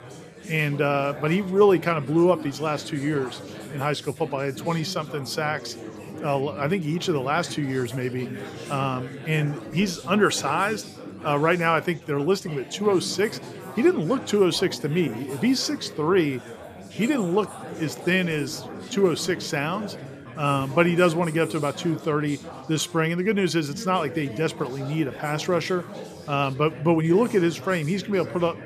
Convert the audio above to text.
and uh, But he really kind of blew up these last two years in high school football. He had 20-something sacks, uh, I think each of the last two years maybe. Um, and he's undersized. Uh, right now, I think they're listing him at 206. He didn't look 206 to me. If he's 6'3", he didn't look as thin as 206 sounds. Um, but he does want to get up to about 230 this spring. And the good news is it's not like they desperately need a pass rusher. Um, but but when you look at his frame, he's going to put up,